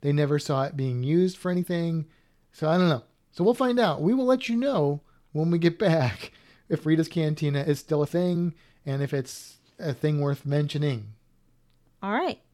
they never saw it being used for anything so i don't know so we'll find out we will let you know when we get back if rita's cantina is still a thing and if it's a thing worth mentioning all right